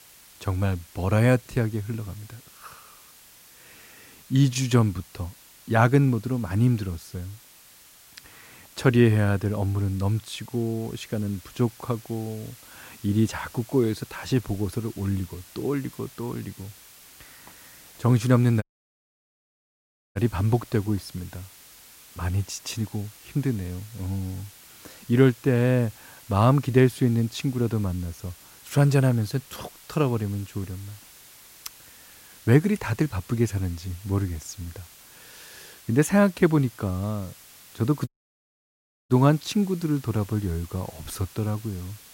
정말 버라이어티하게 흘러갑니다. 하, 2주 전부터 야근 모드로 많이 힘들었어요. 처리해야 될 업무는 넘치고 시간은 부족하고 일이 자꾸 꼬여서 다시 보고서를 올리고 또 올리고 또 올리고 정신없는 날이 반복되고 있습니다. 많이 지치고 힘드네요. 어. 이럴 때 마음 기댈 수 있는 친구라도 만나서 술 한잔 하면서 툭 털어 버리면 좋으련만. 왜 그리 다들 바쁘게 사는지 모르겠습니다. 근데 생각해 보니까 저도 그동안 친구들을 돌아볼 여유가 없었더라고요.